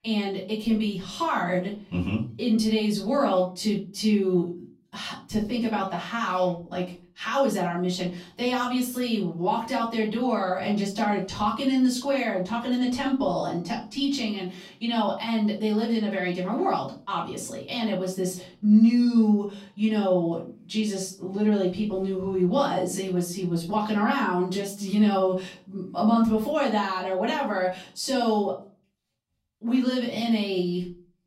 and it can be hard mm-hmm. in today's world to to to think about the how, like how is that our mission they obviously walked out their door and just started talking in the square and talking in the temple and t- teaching and you know and they lived in a very different world obviously and it was this new you know jesus literally people knew who he was he was he was walking around just you know a month before that or whatever so we live in a